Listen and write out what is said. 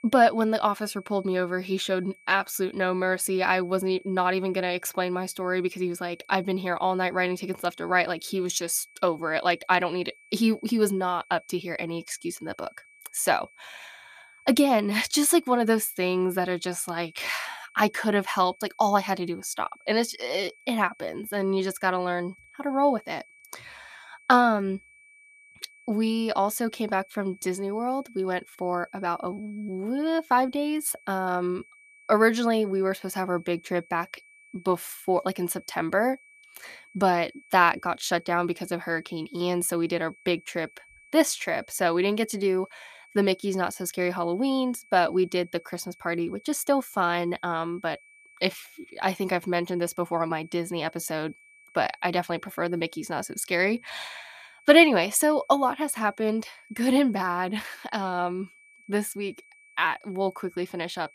But when the officer pulled me over, he showed absolute no mercy. I wasn't e- not even going to explain my story because he was like I've been here all night writing tickets left to right. Like he was just over it. Like I don't need it. he he was not up to hear any excuse in the book. So, again, just like one of those things that are just like I could have helped. Like all I had to do was stop. And it's, it it happens and you just got to learn how to roll with it. Um we also came back from Disney World we went for about a uh, five days um originally we were supposed to have our big trip back before like in September but that got shut down because of Hurricane Ian so we did our big trip this trip so we didn't get to do the Mickey's Not so scary Halloweens but we did the Christmas party which is still fun um but if I think I've mentioned this before on my Disney episode but I definitely prefer the Mickey's not so scary. But anyway, so a lot has happened, good and bad. Um, this week, at, we'll quickly finish up